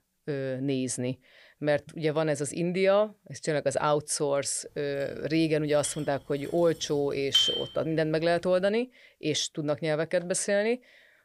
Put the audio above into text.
nézni. Mert ugye van ez az India, ez tényleg az outsource, régen ugye azt mondták, hogy olcsó, és ott mindent meg lehet oldani, és tudnak nyelveket beszélni.